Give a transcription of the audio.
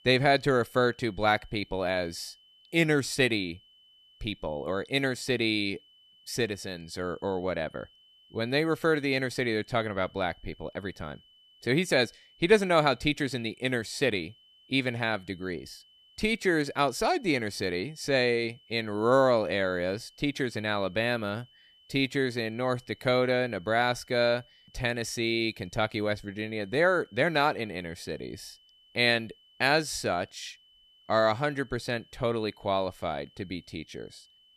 they've had to refer to black people as inner city people or inner city citizens or, or whatever. When they refer to the inner city, they're talking about black people every time. So he says he doesn't know how teachers in the inner city even have degrees. Teachers outside the inner city, say in rural areas, teachers in Alabama, teachers in North Dakota, Nebraska, Tennessee, Kentucky, West Virginia. They're, they're not in inner cities and as such are 100% totally qualified to be teachers.